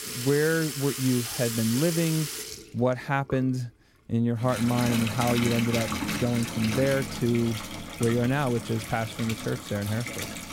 where were you had been living? What happened in your heart and mind, and then how you ended up going from there to where you are now, which is pastor in the church there in Harrisburg?